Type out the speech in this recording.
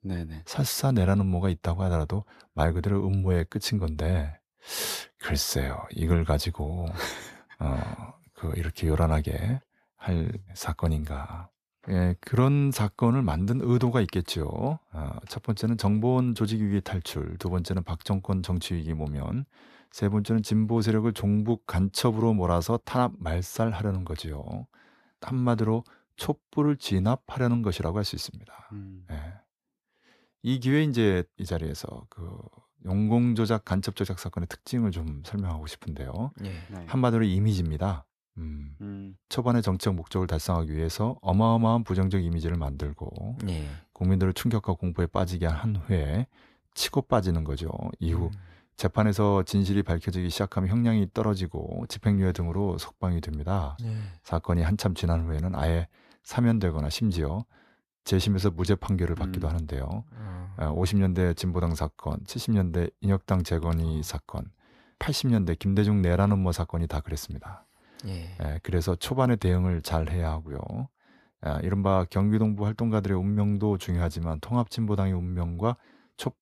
네네. 살사 내라는 모가 있다고 하더라도 말 그대로 음모의 끝인 건데 글쎄요 이걸 가지고 어 그렇게 요란하게 할 사건인가? 예, 그런 사건을 만든 의도가 있겠죠요첫 아, 번째는 정보원 조직 위기 탈출, 두 번째는 박정권 정치 위기 모면, 세 번째는 진보 세력을 종북 간첩으로 몰아서 탄압 말살 하려는 거죠. 한마디로 촛불을 진압하려는 것이라고 할수 있습니다. 음. 예. 이 기회에 이제 이 자리에서 그 용공조작 간첩조작 사건의 특징을 좀 설명하고 싶은데요. 네, 네. 한마디로 이미지입니다. 음~, 음. 초반에 정치적 목적을 달성하기 위해서 어마어마한 부정적 이미지를 만들고 네. 국민들을 충격과 공포에 빠지게 한 후에 치고 빠지는 거죠 이후 음. 재판에서 진실이 밝혀지기 시작하면 형량이 떨어지고 집행유예 등으로 석방이 됩니다 네. 사건이 한참 지난 후에는 아예 사면되거나 심지어 재심에서 무죄 판결을 받기도 하는데요 음. 음. (50년대) 진보당 사건 (70년대) 인혁당 재건이 사건 (80년대) 김대중 내란음모 사건이 다 그랬습니다. 예. 예, 그래서 초반에 대응을 잘 해야 하고요 예, 이런바 경기동부 활동가들의 운명도 중요하지만 통합진보당의 운명과